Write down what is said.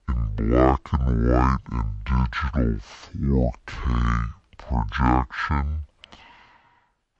In black and white And digital 4K projection